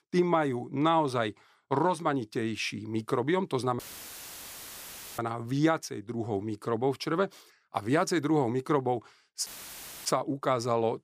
tým majú naozaj rozmanitejší mikrobiom, to znamená viacej druhov mikrobov v červe a viacej druhov mikrobov sa ukázalo